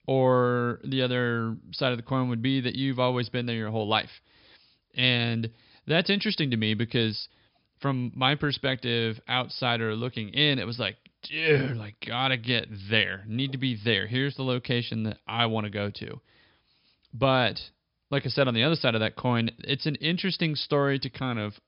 or the other side of the coin would be that you've always been there your whole life. And that's interesting to me because, from my perspective, outsider looking in, it was like, dude, like, gotta get there, need to be there. Here's the location that I wanna go to. But, like I said, on the other side of that coin, it's an interesting story to kind of